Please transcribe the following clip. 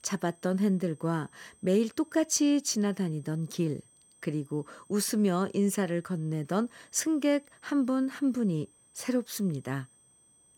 잡았던 핸들과 매일 똑같이 지나다니던 길. 그리고 웃으며 인사를 건네던 승객 한분한 한 분이 새롭습니다.